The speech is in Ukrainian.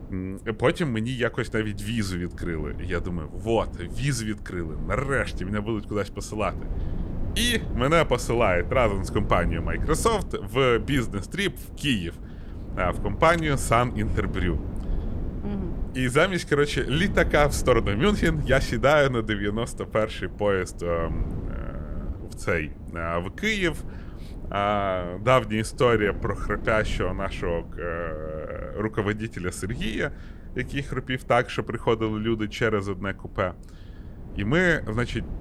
Потім мені якось навіть візу відкрили. Я думаю, от, візу відкрили. Нарешті мене будуть кудись посилати. І мене посилають разом з компанією Microsoft в бізнес-тріп в Київ, а в компанію сам Інтербрю. Mm-hmm. І замість коротше, літака в сторону Мюнхен я сідаю на 91-й поїзд в, цей, в Київ. Давня історія про храпящого нашого е- руководителя Сергія, який хропів так, що приходили люди через одне купе. І ми, значить,